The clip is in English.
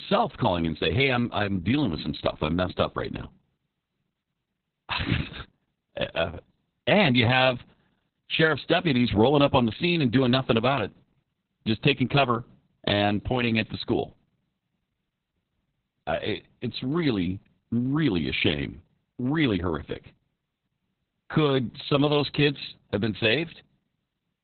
calling and say hey i'm i'm dealing with some stuff i'm messed up right now uh, and you have Sheriff's deputies rolling up on the scene and doing nothing about it, just taking cover and pointing at the school. Uh, it, it's really, really a shame, really horrific. Could some of those kids have been saved?